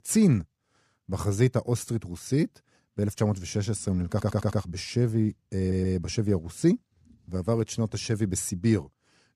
בחזית האוסטרית-רוסית. ב-1916 הוא נלקח בשבי אה, הרוסי ועבר את שנות השבי בסיביר.